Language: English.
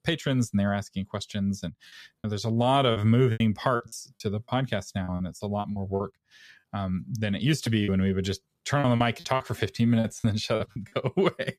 patrons and they're asking questions. And you know, there's a lot of moving parts to the podcast now. And that's a lot more work, um, than it used to be when we would just turn on the mic and talk for 15 minutes and then shut up and go away. Uh,